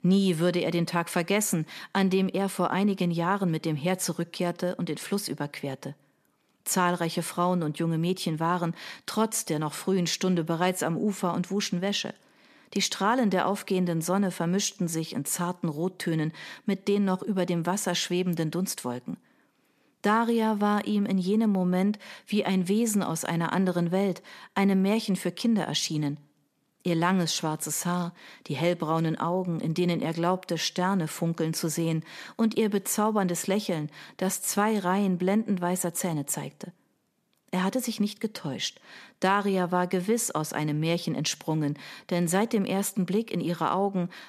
Nie würde er den Tag vergessen, an dem er vor einigen Jahren mit dem Heer zurückkehrte und den Fluss überquerte. Zahlreiche Frauen und junge Mädchen waren, trotz der noch frühen Stunde, bereits am Ufer und wuschen Wäsche. Die Strahlen der aufgehenden Sonne vermischten sich in zarten Rottönen mit den noch über dem Wasser schwebenden Dunstwolken. Daria war ihm in jenem Moment wie ein Wesen aus einer anderen Welt, einem Märchen für Kinder erschienen. Ihr langes, schwarzes Haar, die hellbraunen Augen, in denen er glaubte, Sterne funkeln zu sehen, und ihr bezauberndes Lächeln, das zwei Reihen blendend weißer Zähne zeigte. Er hatte sich nicht getäuscht. Daria war gewiss aus einem Märchen entsprungen, denn seit dem ersten Blick in ihre Augen